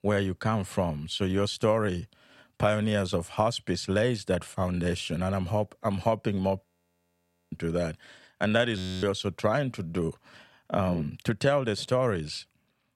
where you come from. So your story, pioneers of hospice, lays that foundation, and I'm hop- I'm hoping more people to that, and that is we are also trying to do, um, to tell the stories